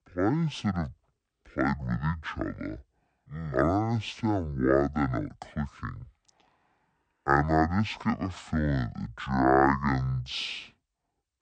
players that have played with each other. Mm. I don't understand why they're not clicking, and I just get the feeling that the dragons